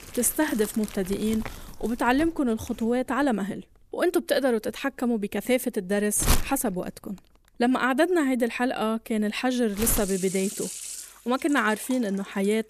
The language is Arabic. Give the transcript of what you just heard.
بتستهدف مبتدئين وبتعلمكم الخطوات على مهل وانتم بتقدروا تتحكموا بكثافه الدرس حسب وقتكم لما اعددنا هيدي الحلقه كان الحجر لسه ببدايته وما كنا عارفين انه